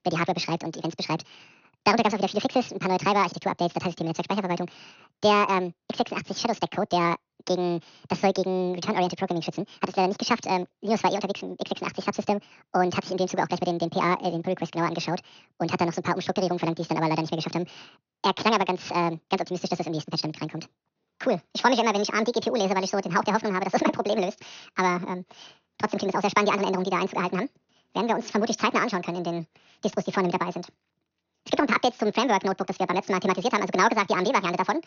der die Hardware beschreibt und Events beschreibt. Darunter gab es auch wieder viele Fixes, ein paar neue Treiber, Architektur Updates, Dateisysteme, Netzwerkspeicherverwaltung. Der ähm, x86 Shadow Stack Code, der gegen das soll gegen Return Oriented Programming schützen, hat es leider nicht geschafft. Ähm, Linus war eh unterwegs im x86 Subsystem und hat sich in dem Zuge auch gleich mal den, den PA, äh, den Pull Request genauer angeschaut und hat da noch so ein paar Umstrukturierungen verlangt, die es dann aber leider nicht mehr geschafft haben. Er klang aber ganz, äh, ganz optimistisch, dass das im nächsten Patch damit reinkommt. Cool. Ich freue mich ja immer, wenn ich AMD GPU lese, weil ich so den Hauch der Hoffnung habe, dass das mein Problem löst. Aber ähm, trotzdem klingt das auch sehr spannend, die anderen Änderungen, die da Einzug erhalten haben. Werden wir uns vermutlich zeitnah anschauen können in den Distros, die vorne mit dabei sind. Es gibt noch ein paar Updates zum Framework Notebook, das wir beim letzten Mal thematisiert haben, also genauer gesagt die AMD-Variante davon.